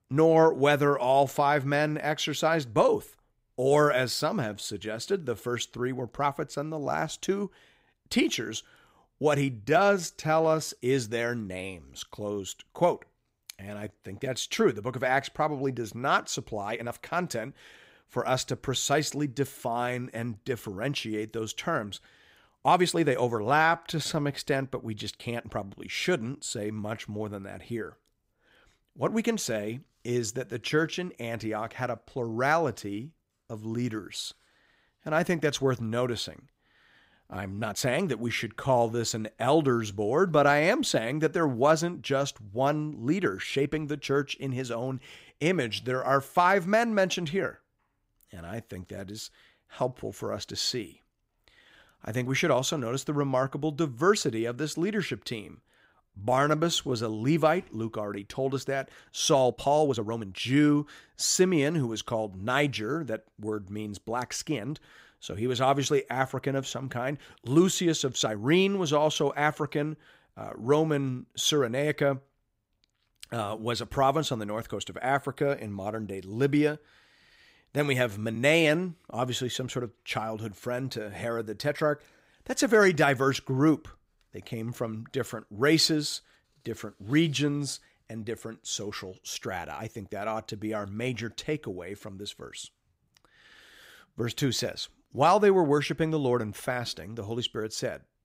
nor whether all five men exercised both. Or as some have suggested, the first three were prophets and the last two, teachers. What he does tell us is their names. Closed quote, and I think that's true. The book of Acts probably does not supply enough content for us to precisely define and differentiate those terms. Obviously, they overlap to some extent, but we just can't and probably shouldn't say much more than that here. What we can say is that the church in Antioch had a plurality. Of leaders, and I think that's worth noticing. I'm not saying that we should call this an elders' board, but I am saying that there wasn't just one leader shaping the church in his own image. There are five men mentioned here, and I think that is helpful for us to see. I think we should also notice the remarkable diversity of this leadership team. Barnabas was a Levite. Luke already told us that. Saul Paul was a Roman Jew. Simeon, who was called Niger, that word means black skinned. So he was obviously African of some kind. Lucius of Cyrene was also African. Uh, Roman Cyrenaica uh, was a province on the north coast of Africa in modern day Libya. Then we have Menaean, obviously some sort of childhood friend to Herod the Tetrarch. That's a very diverse group. They came from different races, different regions, and different social strata. I think that ought to be our major takeaway from this verse. Verse 2 says, While they were worshiping the Lord and fasting, the Holy Spirit said,